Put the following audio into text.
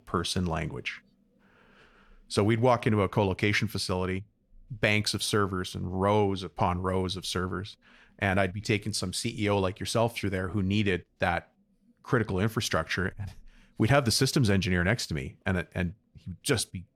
person language. So we'd walk into a co-location facility, banks of servers and rows upon rows of servers. And I'd be taking some CEO like yourself through there who needed that critical infrastructure. And We'd have the systems engineer next to me, and and he'd just be